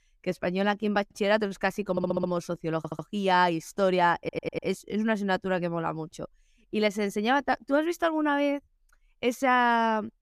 que español aquí en bachillerato es casi como sociología, historia, es, es una asignatura que mola mucho. Y les enseñaba, ta- tú has visto alguna vez esa,